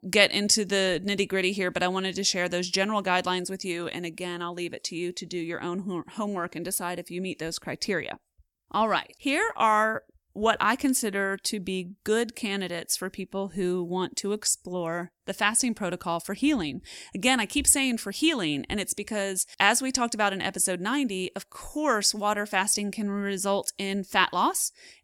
get into the nitty gritty here, but I wanted to share those general guidelines with you. And again, I'll leave it to you to do your own homework and decide if you meet those criteria. All right, here are what I consider to be good candidates for people who want to explore the fasting protocol for healing. Again, I keep saying for healing, and it's because, as we talked about in episode 90, of course, water fasting can result in fat loss,